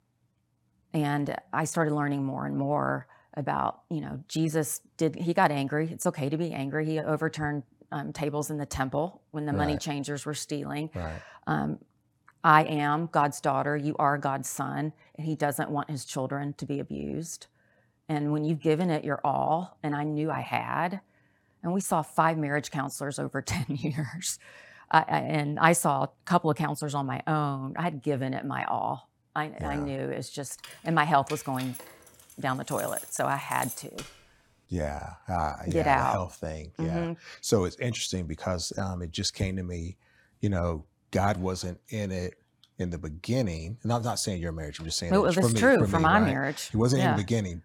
and i started learning more and more about you know jesus did he got angry it's okay to be angry he overturned um, tables in the temple when the right. money changers were stealing right. um, i am god's daughter you are god's son and he doesn't want his children to be abused and when you've given it your all and i knew i had and we saw five marriage counselors over 10 years I, I, and i saw a couple of counselors on my own i had given it my all i, yeah. I knew it's just and my health was going down the toilet so i had to yeah uh, yeah get out. The health thing yeah mm-hmm. so it's interesting because um, it just came to me you know god wasn't in it in the beginning, and I'm not saying your marriage, I'm just saying it was for me, true for my right? marriage. It wasn't yeah. in the beginning,